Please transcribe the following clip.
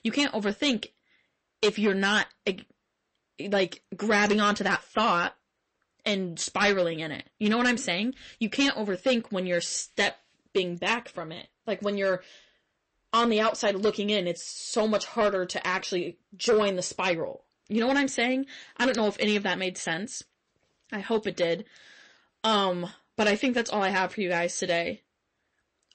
you can't overthink if you're not like grabbing onto that thought and spiraling in it you know what i'm saying you can't overthink when you're stepping back from it like when you're on the outside looking in it's so much harder to actually join the spiral you know what i'm saying i don't know if any of that made sense i hope it did um but i think that's all i have for you guys today